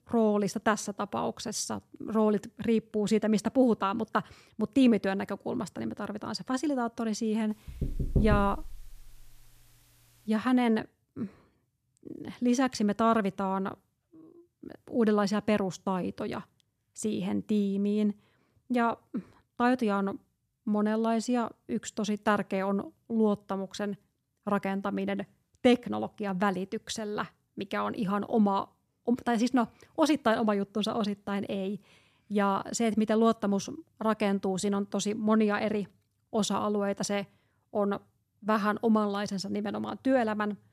roolista tässä tapauksessa. Roolit riippuu siitä, mistä puhutaan, mutta, mutta, tiimityön näkökulmasta niin me tarvitaan se fasilitaattori siihen ja ja hänen lisäksi me tarvitaan uudenlaisia perustaitoja siihen tiimiin. Ja taitoja on monenlaisia. Yksi tosi tärkeä on luottamuksen rakentaminen teknologian välityksellä, mikä on ihan oma, tai siis no osittain oma juttunsa, osittain ei. Ja se, että miten luottamus rakentuu, siinä on tosi monia eri osa-alueita. Se on vähän omanlaisensa nimenomaan työelämän